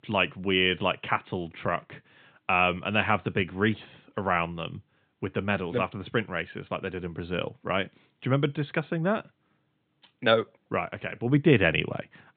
like weird, like cattle truck. Um, and they have the big wreath around them with the medals yep. after the sprint races, like they did in Brazil, right? Do you remember discussing that? No, right? Okay, well, we did anyway.